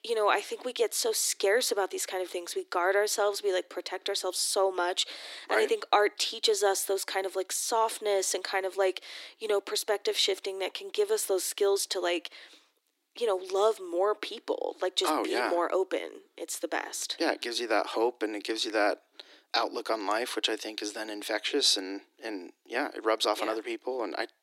you know i think we get so scarce about these kind of things we guard ourselves we like protect ourselves so much and right. i think art teaches us those kind of like softness and kind of like you know perspective shifting that can give us those skills to like you know love more people like just oh, be yeah. more open it's the best yeah it gives you that hope and it gives you that Outlook on life, which I think is then infectious and and yeah, it rubs off yeah. on other people. And I